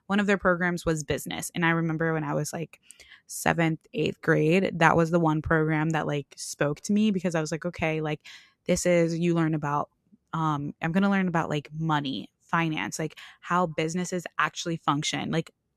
One of their programs was business. And I remember when I was like seventh, eighth grade, that was the one program that like spoke to me because I was like, okay, like this is you learn about um, i'm going to learn about like money finance like how businesses actually function like